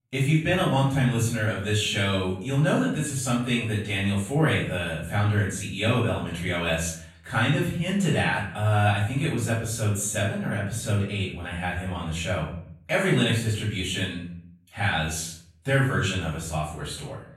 If you've been a longtime listener of this show, you'll know that this is something that Daniel Foray, the founder and CEO of Elementary OS, kind of hinted at. Uh, I think it was episode seven or episode eight when I had him on the show. Every Linux distribution has their version of a software store,